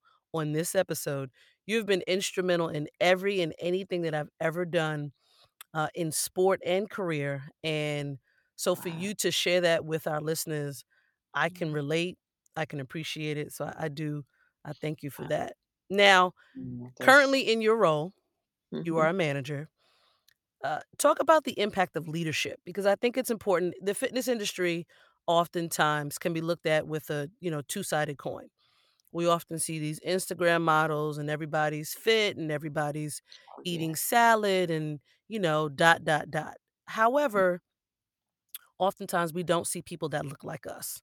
on this episode you have been instrumental in every and anything that i've ever done uh, in sport and career and so wow. for you to share that with our listeners i can relate i can appreciate it so i, I do i thank you for that now currently in your role you are a manager uh, talk about the impact of leadership because i think it's important the fitness industry oftentimes can be looked at with a you know two-sided coin we often see these instagram models and everybody's fit and everybody's eating salad and you know dot dot dot however oftentimes we don't see people that look like us